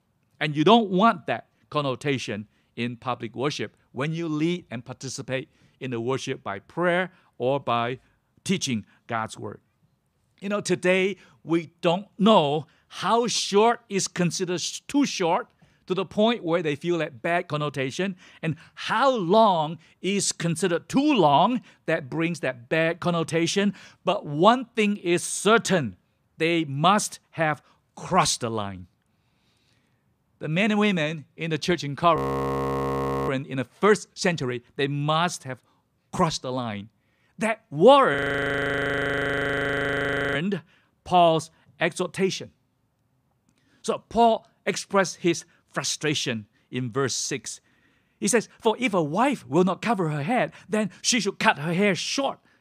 and you don't want that connotation in public worship when you lead and participate in the worship by prayer or by teaching God's word. You know, today we don't know how short is considered too short to the point where they feel that bad connotation and how long is considered too long that brings that bad connotation but one thing is certain they must have crossed the line the men and women in the church in corinth in the first century they must have crossed the line that warranted paul's exhortation so paul expressed his Frustration in verse 6. He says, For if a wife will not cover her head, then she should cut her hair short.